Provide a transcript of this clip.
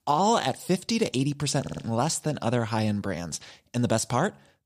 all at 50 to 80% less than other high-end brands. And the best part?